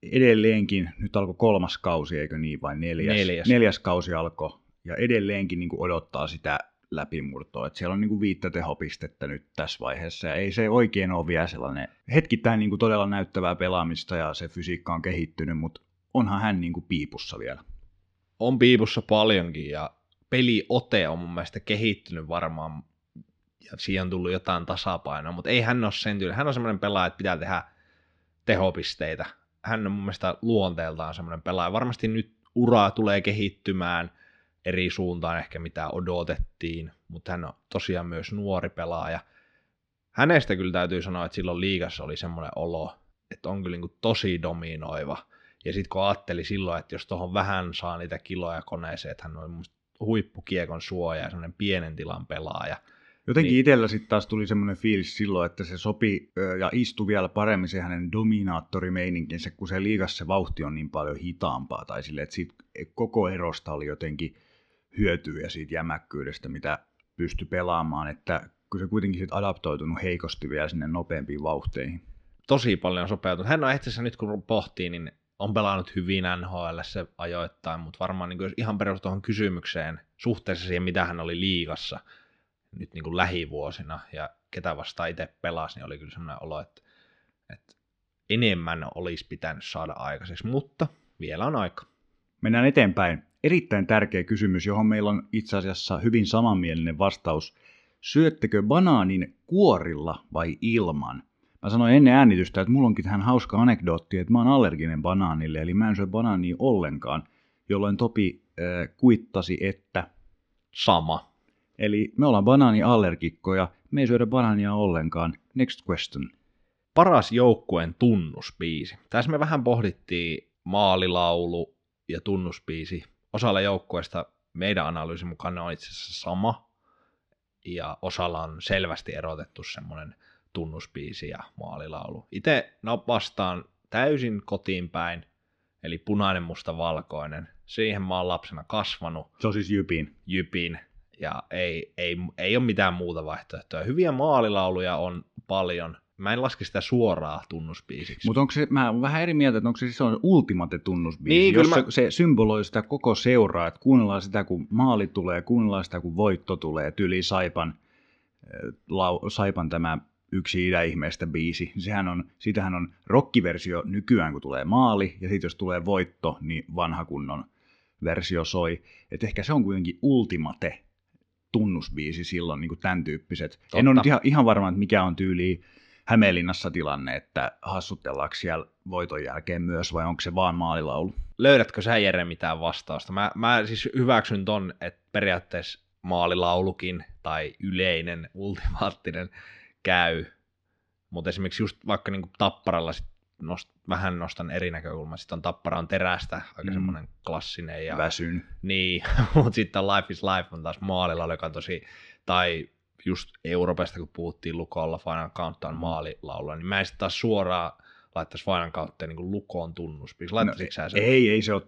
edelleenkin, nyt alkoi kolmas kausi, eikö niin, vai neljäs, neljäs, neljäs kausi alkoi, ja edelleenkin odottaa sitä läpimurtoa, että siellä on viittä tehopistettä nyt tässä vaiheessa, ja ei se oikein ole vielä sellainen, hetkittäin todella näyttävää pelaamista, ja se fysiikka on kehittynyt, mutta onhan hän piipussa vielä. On piipussa paljonkin, ja peliote on mun mielestä kehittynyt varmaan, ja siihen on tullut jotain tasapainoa, mutta ei hän ole sen tyyli. hän on sellainen pelaaja, että pitää tehdä tehopisteitä, hän on mun luonteeltaan semmoinen pelaaja. Varmasti nyt uraa tulee kehittymään eri suuntaan ehkä mitä odotettiin, mutta hän on tosiaan myös nuori pelaaja. Hänestä kyllä täytyy sanoa, että silloin liigassa oli semmoinen olo, että on kyllä tosi dominoiva. Ja sitten kun ajatteli silloin, että jos tuohon vähän saa niitä kiloja koneeseen, että hän on mun huippukiekon suoja ja semmoinen pienen tilan pelaaja, Jotenkin niin. itellä itsellä sitten taas tuli semmoinen fiilis silloin, että se sopi ö, ja istui vielä paremmin se hänen dominaattorimeininkinsä, kun se liigassa se vauhti on niin paljon hitaampaa tai sille, että siitä koko erosta oli jotenkin hyötyä siitä jämäkkyydestä, mitä pystyi pelaamaan, että kun se kuitenkin sitten adaptoitunut heikosti vielä sinne nopeampiin vauhteihin. Tosi paljon sopeutunut. Hän on itse nyt kun pohtii, niin on pelannut hyvin NHL se ajoittain, mutta varmaan niin kuin, ihan perus tuohon kysymykseen suhteessa siihen, mitä hän oli liigassa, nyt niin kuin lähivuosina, ja ketä vastaan itse pelasi, niin oli kyllä sellainen olo, että, että enemmän olisi pitänyt saada aikaiseksi, mutta vielä on aika. Mennään eteenpäin. Erittäin tärkeä kysymys, johon meillä on itse asiassa hyvin samanmielinen vastaus. Syöttekö banaanin kuorilla vai ilman? Mä sanoin ennen äänitystä, että mulla onkin tähän hauska anekdootti, että mä oon allerginen banaanille, eli mä en syö banaania ollenkaan. Jolloin Topi äh, kuittasi, että sama. Eli me ollaan allergikkoja, me ei syödä banaania ollenkaan. Next question. Paras joukkueen tunnuspiisi. Tässä me vähän pohdittiin maalilaulu ja tunnuspiisi. Osalla joukkueesta meidän analyysin mukana on itse asiassa sama. Ja osalla on selvästi erotettu semmoinen tunnuspiisi ja maalilaulu. Itse napastaan täysin kotiin päin, eli punainen, musta, valkoinen. Siihen mä oon lapsena kasvanut. Se on siis Jypin. jypin. Ja ei, ei, ei ole mitään muuta vaihtoehtoa. Hyviä maalilauluja on paljon. Mä en laske sitä suoraa tunnusbiisiksi. Mutta mä olen vähän eri mieltä, että onko se, se on ultimate tunnusbiisi. Niin, mä... Se symboloi sitä koko seuraa, että kuunnellaan sitä, kun maali tulee, kuunnellaan sitä, kun voitto tulee. Tyli saipan, lau, saipan tämä yksi idäihmeistä biisi. Siitähän on, on rokkiversio nykyään, kun tulee maali, ja sitten jos tulee voitto, niin vanha kunnon versio soi. Et ehkä se on kuitenkin ultimate tunnusbiisi silloin, niin kuin tämän tyyppiset. Totta. En ole nyt ihan varma, että mikä on tyyli Hämeenlinnassa tilanne, että hassutellaanko siellä voiton jälkeen myös, vai onko se vaan maalilaulu? Löydätkö sä Jere mitään vastausta? Mä, mä siis hyväksyn ton, että periaatteessa maalilaulukin, tai yleinen, ultimaattinen käy, mutta esimerkiksi just vaikka niinku Tapparalla sitten Nost, vähän nostan eri näkökulmaa. Sitten on Tappara on terästä, aika mm. semmoinen klassinen. Ja, Väsyn. Niin, mutta sitten on Life is Life on taas maalilla, joka on tosi, tai just Euroopasta, kun puhuttiin Lukolla Final Countdown mm. maalilaulua, niin mä en sitten taas suoraan laittaisi Final Countdown niin Lukoon tunnusbiisi. No, ei, se? Ei, ei, se,